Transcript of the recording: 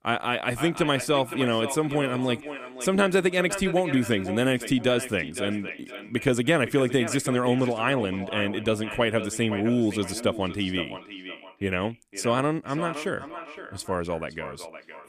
I, I, I think to myself, you know, at some point I'm like, sometimes I think NXT won't do things, and then NXT does things and because again, I feel like they exist on their own little island and it doesn't quite have the same rules as the stuff on TV. You know? So I don't I'm not sure as far as all that goes. Yeah,